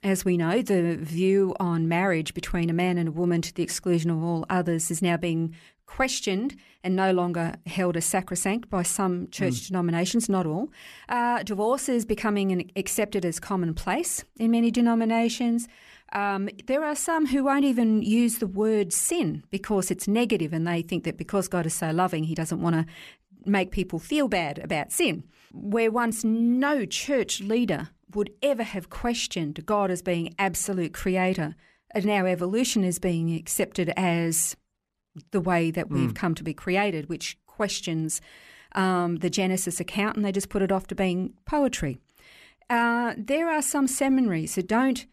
as we know, the view on marriage between a man and a woman to the exclusion of all others is now being questioned and no longer held as sacrosanct by some church mm. denominations not all uh, divorces becoming an accepted as commonplace in many denominations um, there are some who won't even use the word sin because it's negative and they think that because god is so loving he doesn't want to make people feel bad about sin where once no church leader would ever have questioned god as being absolute creator and now evolution is being accepted as the way that we've come to be created, which questions um, the Genesis account, and they just put it off to being poetry. Uh, there are some seminaries that don't